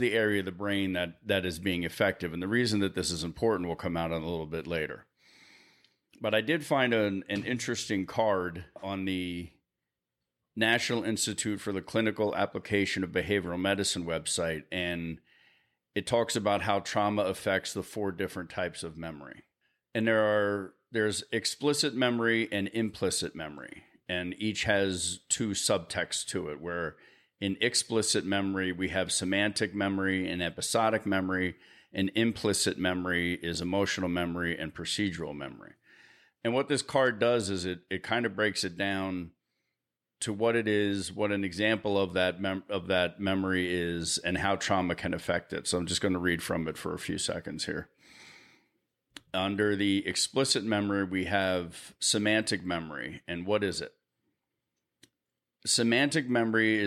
area of the brain that, that is being effective and the reason that this is important will come out on a little bit later but i did find an, an interesting card on the national institute for the clinical application of behavioral medicine website and it talks about how trauma affects the four different types of memory and there are there's explicit memory and implicit memory and each has two subtexts to it where in explicit memory we have semantic memory and episodic memory and implicit memory is emotional memory and procedural memory and what this card does is it it kind of breaks it down to what it is what an example of that mem- of that memory is and how trauma can affect it so I'm just going to read from it for a few seconds here under the explicit memory we have semantic memory and what is it? Semantic memory